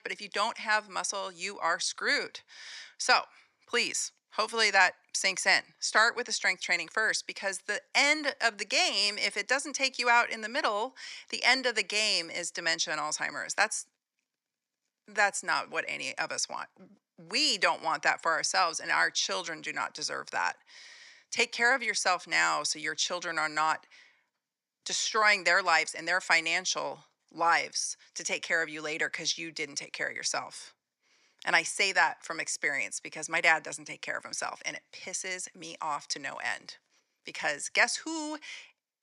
but if you don't have muscle, you are screwed. So, please, hopefully that sinks in. Start with the strength training first because the end of the game, if it doesn't take you out in the middle, the end of the game is dementia and Alzheimer's. That's that's not what any of us want. We don't want that for ourselves and our children do not deserve that. Take care of yourself now so your children are not destroying their lives and their financial lives to take care of you later because you didn't take care of yourself. And I say that from experience because my dad doesn't take care of himself and it pisses me off to no end. Because guess who